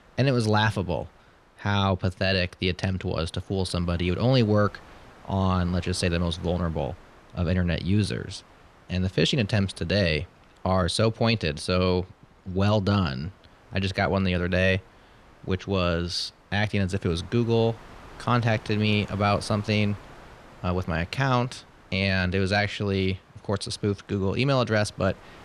and it was laughable how pathetic the attempt was to fool somebody it would only work on let's just say the most vulnerable of internet users and the phishing attempts today are so pointed so well done I just got one the other day, which was acting as if it was Google, contacted me about something uh, with my account. And it was actually, of course, a spoofed Google email address, but